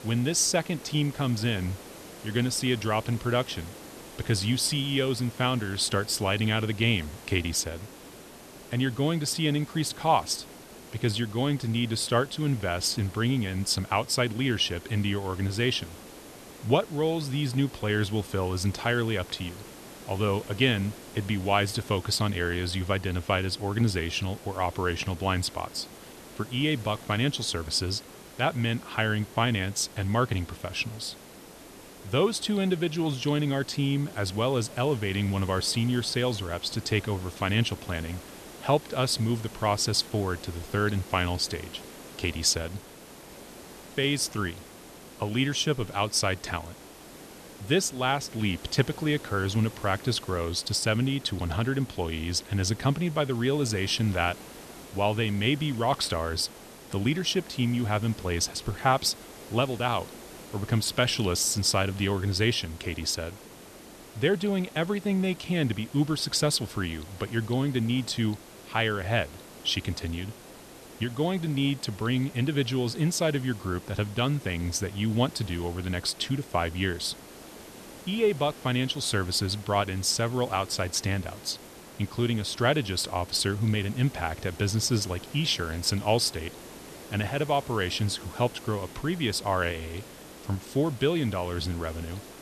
When this second team comes in, you're going to see a drop in production because you CEOs and founders start sliding out of the game, Katie said. And you're going to see an increased cost. Because you're going to need to start to invest in bringing in some outside leadership into your organization. What roles these new players will fill is entirely up to you, although, again, it'd be wise to focus on areas you've identified as organizational or operational blind spots. For EA Buck Financial Services, that meant hiring finance and marketing professionals. Those two individuals joining our team, as well as elevating one of our senior sales reps to take over financial planning, Helped us move the process forward to the third and final stage, Katie said. Phase three, a leadership of outside talent. This last leap typically occurs when a practice grows to 70 to 100 employees and is accompanied by the realization that, while they may be rock stars, the leadership team you have in place has perhaps leveled out or become specialists inside of the organization, Katie said. They're doing everything they can to be uber successful for you, but you're going to need to Higher ahead, she continued. You're going to need to bring individuals inside of your group that have done things that you want to do over the next two to five years. EA Buck Financial Services brought in several outside standouts, including a strategist officer who made an impact at businesses like eSurance and Allstate, and a head of operations who helped grow a previous RAA from $4 billion in revenue